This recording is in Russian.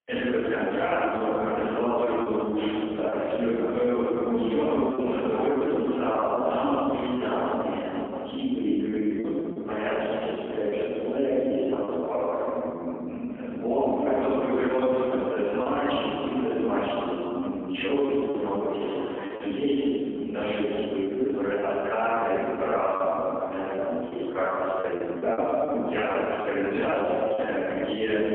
Это как контра, но, как ты сказал, только лучше. Да, действительно, это это, у нее лучше. Такой да. потенциал, и там есть разные. Типы игры, ну, понятно, что всякие Capture the Flag есть, там закладка бомб, закладка там. закладки, Десматчи, Team Deathmatch и еще какие-то много всяких, но есть даже типы игры, которые от карты разные, например, там вот есть карта Сталинград, ну, якобы Сталинград где,